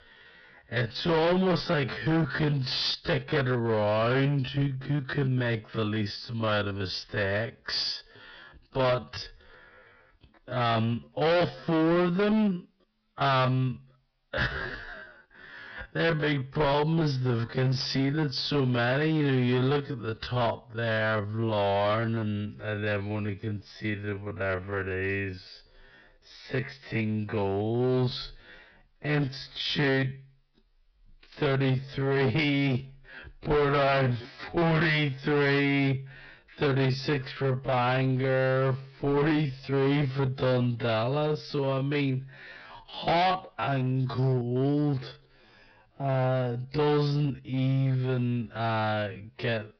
it's almost like who can stick it around, who, who can make the least amount of mistakes. But um all four of them, um their big problem is they've conceded so many. You know, you look at the top there of Lauren and they've only conceded whatever it is, 16 goals. Institute, 33, down, 43, 36 for Banger, 43 for Dundella. So, I mean, hot and cold uh, doesn't even uh, get,